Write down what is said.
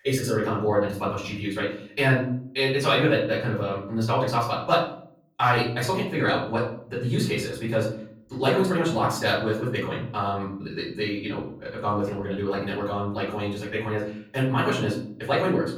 ASICs had already come on board, and I just bought a bunch of GPUs, right? And and and so I do have that that kind of um, nostalgic soft spot, but I I still can't figure out what the, the use case is because Litecoin's pretty much lockstep with with Bitcoin. Um, they they you know have gone with you know we're going to do a Lightning Network on Litecoin just like Bitcoin is. And my question is, if Litecoin works,